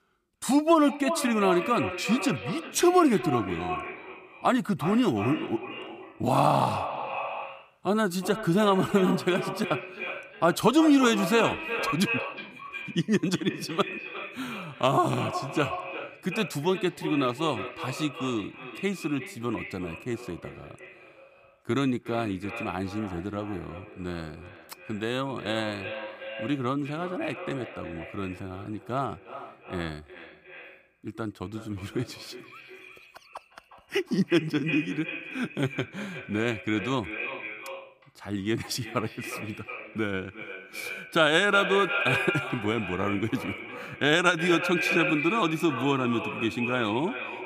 두 번을 깨치려고 나니까 진짜 미쳐버리겠더라고요. 아니, 그 돈이 얼, 얼, 와. 아, 나 진짜 그 생각만 하면 제가 진짜, 아, 저좀 위로해주세요. 저 좀. 2년 전이지만. 아, 진짜. 그때 두번 깨트리고 나서 다시 그 케이스를 집어넣었잖아요 케이스에다가 그러니까 이제 좀 안심이 되더라고요. 네, 근데요, 예. 우리 그런 생각하잖아 액땜했다고 뭐 그런 생각하니까 예. 일단 저도 좀 위로해 주시고이년전 <2년> 얘기를 네 그래도 잘 이겨내시기 바라겠습니다. 네. 자, 에라도 뭐야? 뭐라는 거예요? 지금 에 라디오 청취자분들은 어디서 무얼하며 듣고 계신가요?